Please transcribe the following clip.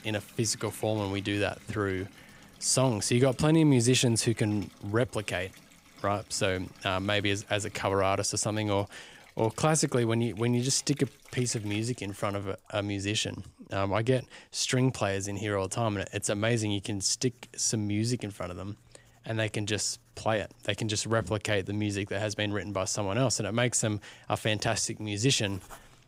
in a physical form and we do that through songs so you've got plenty of musicians who can replicate right so uh, maybe as, as a cover artist or something or or classically when you when you just stick a piece of music in front of a, a musician um, i get string players in here all the time and it's amazing you can stick some music in front of them and they can just play it. They can just replicate the music that has been written by someone else, and it makes them a fantastic musician.